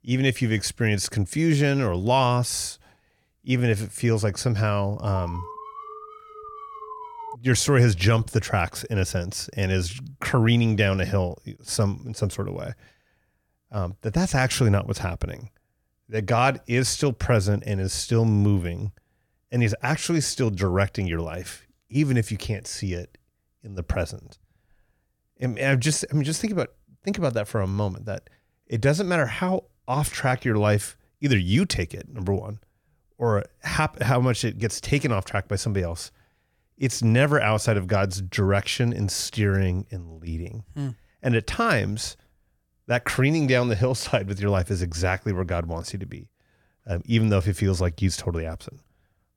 even if you've experienced confusion or loss, even if it feels like somehow, um, your story has jumped the tracks in a sense and is careening down a hill some in some sort of way, um, that that's actually not what's happening. That God is still present and is still moving. And He's actually still directing your life, even if you can't see it in the present. I and mean, I'm just, I mean, just think about think about that for a moment. That it doesn't matter how off track your life either you take it, number one, or hap- how much it gets taken off track by somebody else. It's never outside of God's direction and steering and leading. Mm. And at times, that craning down the hillside with your life is exactly where God wants you to be, um, even though if it feels like He's totally absent.